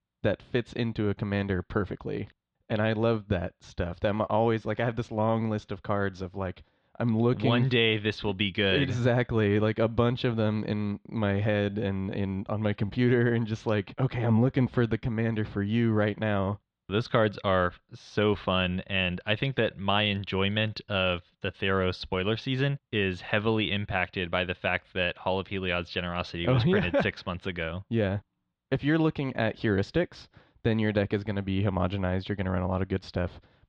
that fits into a commander perfectly and i love that stuff that i'm always like i have this long list of cards of like i'm looking one day this will be good exactly like a bunch of them in my head and in on my computer and just like okay i'm looking for the commander for you right now those cards are so fun, and I think that my enjoyment of the Thero spoiler season is heavily impacted by the fact that Hall of Heliod's generosity was oh, yeah. printed six months ago. Yeah, if you're looking at heuristics, then your deck is going to be homogenized. You're going to run a lot of good stuff,